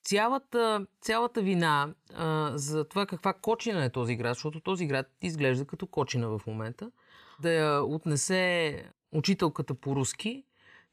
Цялата, цялата вина а, за това, каква кочина е този град, защото този град изглежда като кочина в момента, да я отнесе учителката по руски,